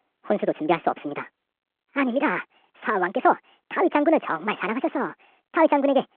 혼수도 준비할 수 없습니다. 아닙니다. 사울왕께서 다윗장군을 정말 사랑하셨어. 다윗장군에게